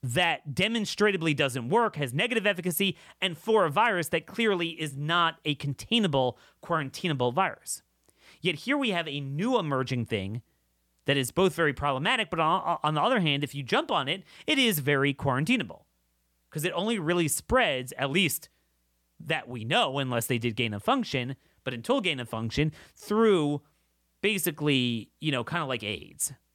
That demonstrably doesn't work, has negative efficacy, and for a virus that clearly is not a containable, quarantinable virus. Yet here we have a new emerging thing that is both very problematic, but on, on the other hand, if you jump on it, it is very quarantinable because it only really spreads, at least that we know, unless they did gain a function, but until gain of function through basically, you know, kind of like AIDS